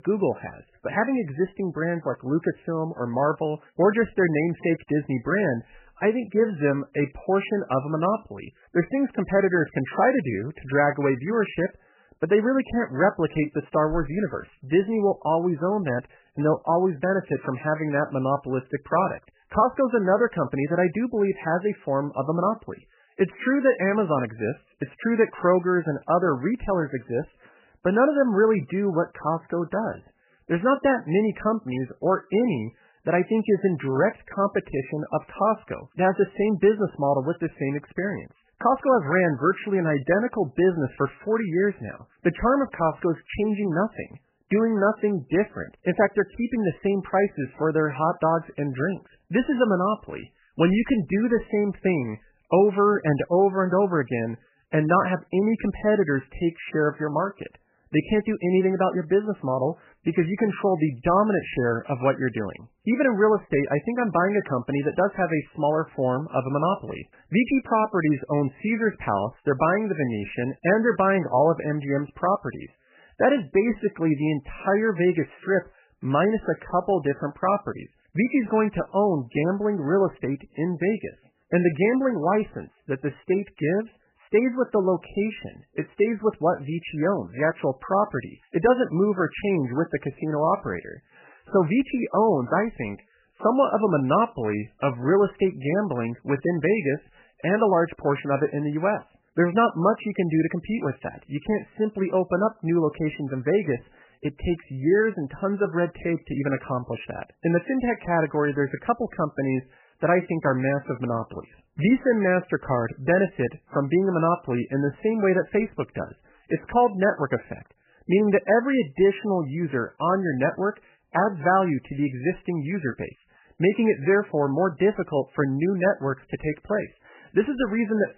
Google has, but having existing brands like Lucasfilm or Marvel, or just their Namesake Disney brand, I think, gives them a portion of a monopoly. There's things competitors can try to do to drag away viewership, but they really can't replicate the Star Wars universe. Disney will always own that, and they'll always benefit from having that monopolistic product. Costco's another company that I do believe has a form of a monopoly. It's true that Amazon exists, it's true that Kroger's and other retailers exist, but none of them really do what Costco does. There's not that many companies or any that I think is in direct competition of Costco that has the same business model with the same experience. Costco has ran virtually an identical business for 40 years now. The charm of Costco is changing nothing, doing nothing different. In fact, they're keeping the same prices for their hot dogs and drinks. This is a monopoly when you can do the same thing over and over and over again and not have any competitors take share of your market. They can't do anything about your business model because you control the dominant share of what you're doing. Even in real estate, I think I'm buying a company that does have a smaller form of a monopoly. VICI Properties owns Caesar's Palace, they're buying the Venetian, and they're buying all of MGM's properties. That is basically the entire Vegas strip minus a couple different properties. VICI is going to own gambling real estate in Vegas. And the gambling license that the state gives stays with the location. It stays with what Vici owns, the actual property. It doesn't move or change with the casino operator. So Vici owns, I think, Somewhat of a monopoly of real estate gambling within Vegas and a large portion of it in the US. There's not much you can do to compete with that. You can't simply open up new locations in Vegas. It takes years and tons of red tape to even accomplish that. In the fintech category, there's a couple companies that I think are massive monopolies. Visa and MasterCard benefit from being a monopoly in the same way that Facebook does, it's called Network Effect. Meaning that every additional user on your network adds value to the existing user base, making it therefore more difficult for new networks to take place. This is the reason that